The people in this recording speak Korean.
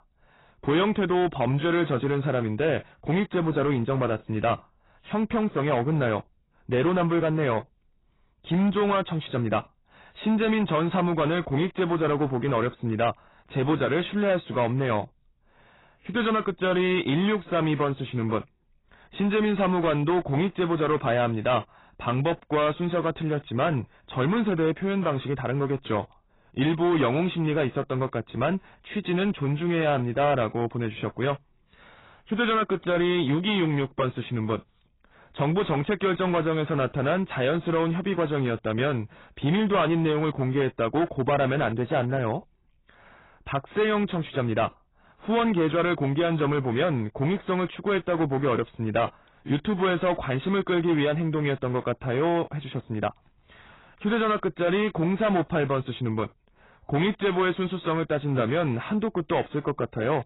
고영태도 범죄를 저지른 사람인데 공익제보자로 인정받았습니다. 형평성에 어긋나요. 내로남불 같네요. 김종화 청취자입니다. 신재민 전 사무관을 공익제보자라고 보긴 어렵습니다. 제보자를 신뢰할 수가 없네요. 휴대전화 끝자리 1632번 쓰시는 분. 신재민 사무관도 공익제보자로 봐야 합니다. 방법과 순서가 틀렸지만 젊은 세대의 표현 방식이 다른 거겠죠. 일부 영웅 심리가 있었던 것 같지만 취지는 존중해야 합니다라고 보내 주셨고요. 휴대 전화 끝자리 6266번 쓰시는 분. 정부 정책 결정 과정에서 나타난 자연스러운 협의 과정이었다면 비밀도 아닌 내용을 공개했다고 고발하면 안 되지 않나요? 박세영 청취자입니다. 후원 계좌를 공개한 점을 보면 공익성을 추구했다고 보기 어렵습니다. 유튜브에서 관심을 끌기 위한 행동이었던 것 같아요. 해 주셨습니다. 휴대 전화 끝자리 0358번 쓰시는 분. 공익제보의 순수성을 따진다면 한도 끝도 없을 것 같아요.